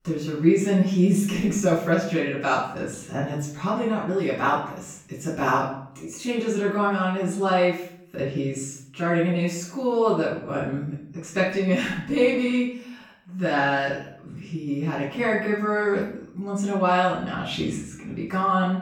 there's a reason he's getting so frustrated about this. And it's probably not really about this, it's about these changes that are going on in his life. That he's starting a new school, that I'm expecting a baby, that he had a caregiver once in a while and now she's going to be gone.